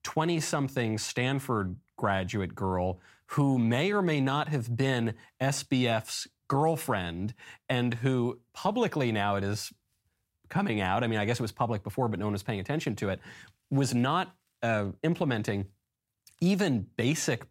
20-something Stanford graduate girl who may or may not have been SBF's girlfriend and who publicly now it is coming out I mean I guess it was public before but no one was paying attention to it was not uh, implementing even basic